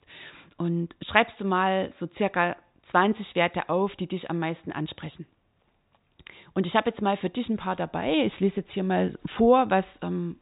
und schreibst du mal so circa 20 Werte auf, die dich am meisten ansprechen. Und ich habe jetzt mal für dich ein paar dabei. Ich lese jetzt hier mal vor, was ähm,